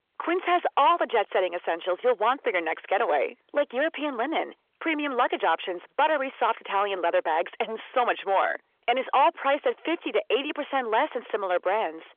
Quince has all the jet setting essentials you'll want for your next getaway, like European linen, premium luggage options, buttery soft Italian leather bags, and so much more, and is all priced at 50 to 80% less than similar brands.